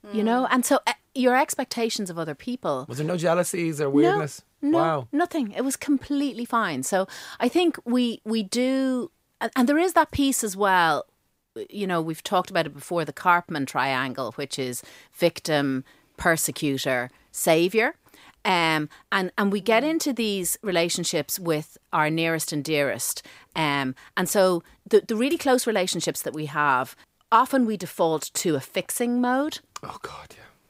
you mm. know and so uh, your expectations of other people was there no jealousies or weirdness no, no wow. nothing it was completely fine so i think we we do and, and there is that piece as well you know we've talked about it before the carpman triangle which is victim persecutor savior um, and and we get into these relationships with our nearest and dearest um, and so the the really close relationships that we have often we default to a fixing mode oh god